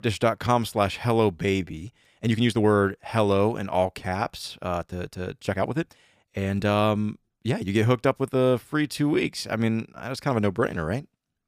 baby and you can use the word hello in all caps uh, to, to check out with it and um, yeah you get hooked up with the free two weeks i mean was kind of a no-brainer right